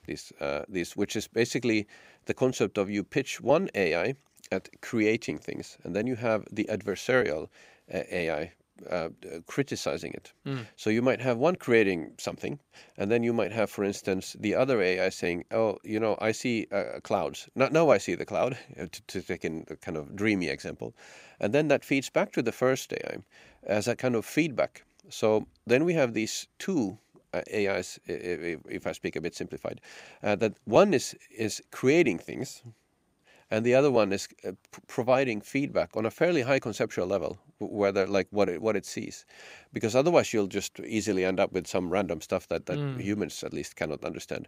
These uh, these which is basically the concept of you pitch one AI. At creating things, and then you have the adversarial uh, AI uh, criticizing it. Mm. So you might have one creating something, and then you might have, for instance, the other AI saying, "Oh, you know, I see uh, clouds. Not now, I see the cloud." To, to take in a kind of dreamy example, and then that feeds back to the first AI as a kind of feedback. So then we have these two uh, AIs, if I speak a bit simplified, uh, that one is is creating things. And the other one is uh, p- providing feedback on a fairly high conceptual level, whether like what it what it sees, because otherwise you'll just easily end up with some random stuff that, that mm. humans at least cannot understand.